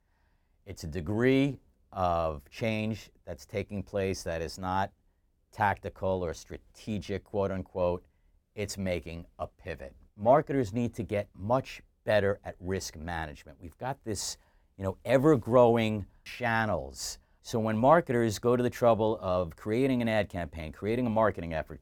It's a degree of change that's taking place that is not tactical or strategic, quote unquote. It's making a pivot. Marketers need to get much better at risk management. We've got this, you know, ever growing channels. So, when marketers go to the trouble of creating an ad campaign, creating a marketing effort,